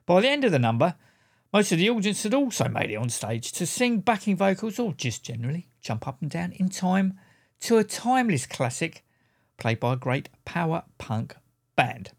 By the end of the number, most of the audience had also made it on stage to sing backing vocals or just generally jump up and down in time to a timeless classic played by a great power punk band.